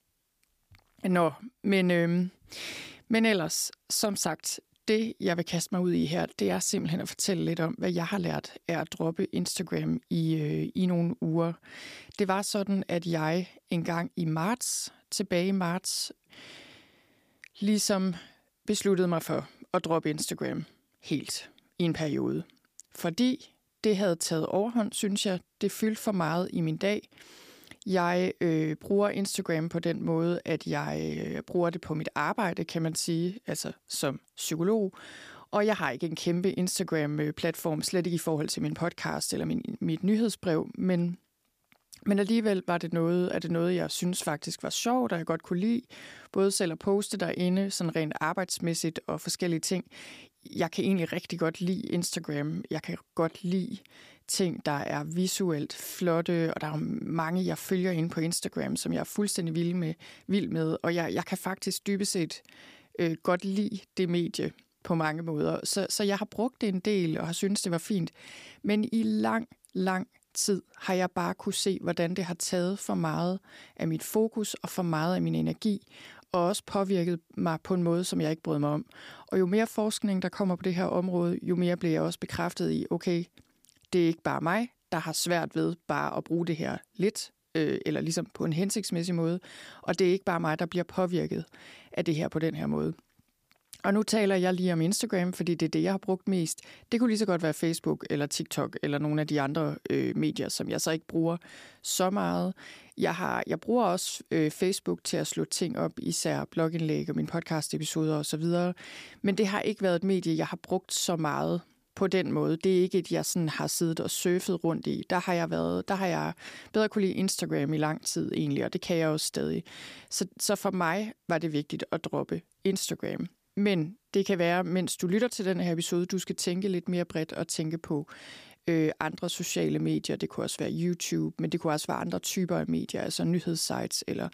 Nå, men... Øh, men ellers, som sagt, det, jeg vil kaste mig ud i her, det er simpelthen at fortælle lidt om, hvad jeg har lært af at droppe Instagram i, øh, i nogle uger. Det var sådan, at jeg en gang i marts, tilbage i marts, ligesom besluttede mig for at droppe Instagram helt i en periode. Fordi det havde taget overhånd, synes jeg. Det fyldte for meget i min dag. Jeg øh, bruger Instagram på den måde, at jeg øh, bruger det på mit arbejde, kan man sige, altså som psykolog, og jeg har ikke en kæmpe Instagram-platform, slet ikke i forhold til min podcast eller min, mit nyhedsbrev, men... Men alligevel var det noget, at det noget, jeg synes faktisk var sjovt, og jeg godt kunne lide. Både selv at poste derinde, sådan rent arbejdsmæssigt og forskellige ting. Jeg kan egentlig rigtig godt lide Instagram. Jeg kan godt lide ting, der er visuelt flotte, og der er mange, jeg følger inde på Instagram, som jeg er fuldstændig vild med. Vild med. Og jeg, jeg, kan faktisk dybest set øh, godt lide det medie på mange måder. Så, så, jeg har brugt det en del, og har syntes, det var fint. Men i lang, lang tid har jeg bare kunne se, hvordan det har taget for meget af mit fokus og for meget af min energi, og også påvirket mig på en måde, som jeg ikke brød mig om. Og jo mere forskning, der kommer på det her område, jo mere bliver jeg også bekræftet i, okay, det er ikke bare mig, der har svært ved bare at bruge det her lidt, øh, eller ligesom på en hensigtsmæssig måde, og det er ikke bare mig, der bliver påvirket af det her på den her måde. Og nu taler jeg lige om Instagram, fordi det er det, jeg har brugt mest. Det kunne lige så godt være Facebook eller TikTok eller nogle af de andre øh, medier, som jeg så ikke bruger så meget. Jeg, har, jeg bruger også øh, Facebook til at slå ting op, især blogindlæg og mine podcastepisoder osv. Men det har ikke været et medie, jeg har brugt så meget på den måde. Det er ikke et, jeg sådan har siddet og surfet rundt i. Der har, jeg været, der har jeg bedre kunne lide Instagram i lang tid egentlig, og det kan jeg også stadig. Så, så for mig var det vigtigt at droppe Instagram. Men det kan være, mens du lytter til den her episode, du skal tænke lidt mere bredt og tænke på øh, andre sociale medier. Det kunne også være YouTube, men det kunne også være andre typer af medier, altså nyhedssites eller